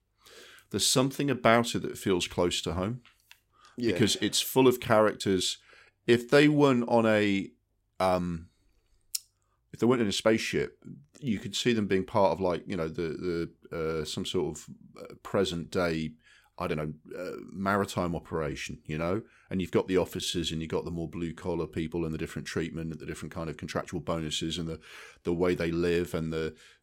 there's something about it that feels close to home yeah. because it's full of characters if they weren't on a um if they weren't in a spaceship you could see them being part of like you know the the uh, some sort of uh, present day I don't know uh, maritime operation, you know, and you've got the officers, and you've got the more blue-collar people, and the different treatment, and the different kind of contractual bonuses, and the the way they live, and the